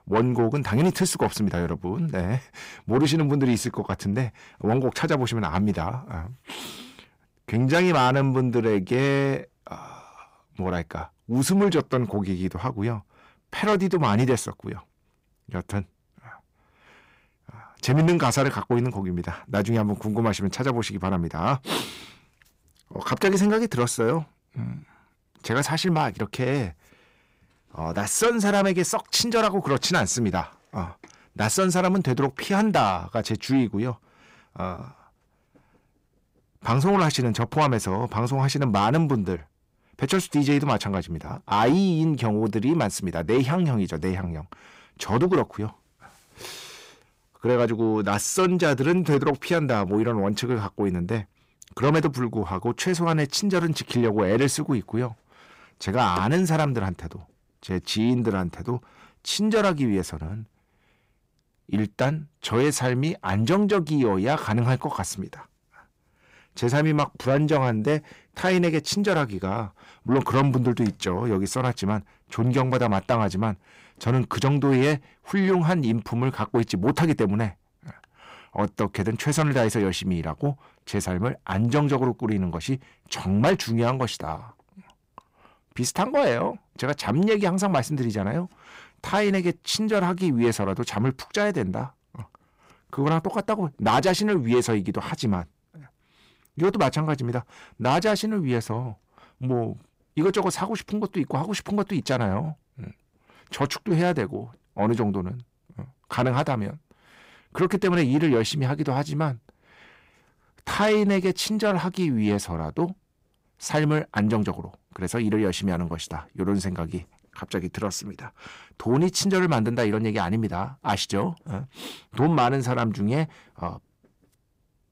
원곡은 당연히 틀 수가 없습니다, 여러분. 네. 모르시는 분들이 있을 것 같은데 원곡 찾아보시면 압니다. 굉장히 많은 분들에게 뭐랄까 웃음을 줬던 곡이기도 하고요. 패러디도 많이 됐었고요. 여튼. 재밌는 가사를 갖고 있는 곡입니다. 나중에 한번 궁금하시면 찾아보시기 바랍니다. 어, 갑자기 생각이 들었어요. 제가 사실 막 이렇게 어, 낯선 사람에게 썩 친절하고 그렇진 않습니다. 어, 낯선 사람은 되도록 피한다가 제 주의이고요. 어, 방송을 하시는 저 포함해서 방송 하시는 많은 분들 배철수 DJ도 마찬가지입니다. 아이인 경우들이 많습니다. 내향형이죠, 내향형. 저도 그렇고요. 그래가지고, 낯선 자들은 되도록 피한다, 뭐 이런 원칙을 갖고 있는데, 그럼에도 불구하고 최소한의 친절은 지키려고 애를 쓰고 있고요. 제가 아는 사람들한테도, 제 지인들한테도 친절하기 위해서는 일단 저의 삶이 안정적이어야 가능할 것 같습니다. 제 삶이 막 불안정한데 타인에게 친절하기가, 물론 그런 분들도 있죠. 여기 써놨지만, 존경받아 마땅하지만, 저는 그 정도의 훌륭한 인품을 갖고 있지 못하기 때문에 어떻게든 최선을 다해서 열심히 일하고 제 삶을 안정적으로 꾸리는 것이 정말 중요한 것이다. 비슷한 거예요. 제가 잠 얘기 항상 말씀드리잖아요. 타인에게 친절하기 위해서라도 잠을 푹 자야 된다. 그거랑 똑같다고 나 자신을 위해서이기도 하지만 이것도 마찬가지입니다. 나 자신을 위해서 뭐 이것저것 사고 싶은 것도 있고 하고 싶은 것도 있잖아요. 저축도 해야 되고 어느 정도는 가능하다면 그렇기 때문에 일을 열심히 하기도 하지만 타인에게 친절하기 위해서라도 삶을 안정적으로 그래서 일을 열심히 하는 것이다 이런 생각이 갑자기 들었습니다 돈이 친절을 만든다 이런 얘기 아닙니다 아시죠 돈 많은 사람 중에 어,